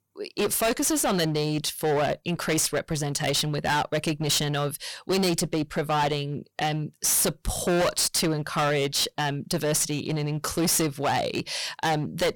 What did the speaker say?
it focuses on the need for increased representation without recognition of we need to be providing um support to encourage um, diversity in an inclusive way um, that,